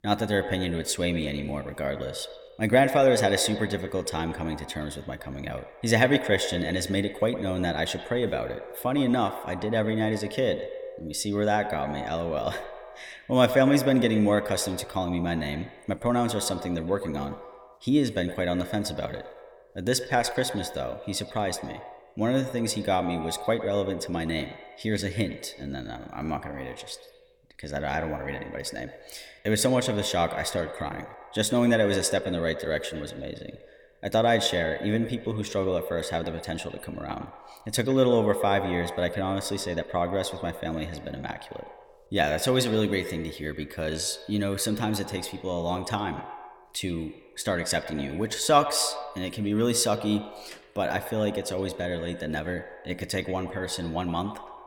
Not that their opinion would sway me anymore regardless. My grandfather has had a super difficult time coming to terms with my coming out. He's a heavy Christian and has made it quite known that I should pray about it. Funny enough, I did every night as a kid and we see where that got me LOL. well my family's been getting more accustomed to calling me my name, my pronouns are something they're working on. He has been quite on the fence about it. this past Christmas though, he surprised me. One of the things he got me was quite relevant to my name. Here's a hint and then I'm not going to read it just because I don't want to read anybody's name. It was so much of a shock I started crying. Just knowing that it was a step in the right direction was amazing. I thought I'd share. Even people who struggle at first have the potential to come around. It took a little over five years, but I can honestly say that progress with my family has been immaculate. Yeah, that's always a really great thing to hear because, you know, sometimes it takes people a long time to start accepting you, which sucks and it can be really sucky, but I feel like it's always better late than never. It could take one person one month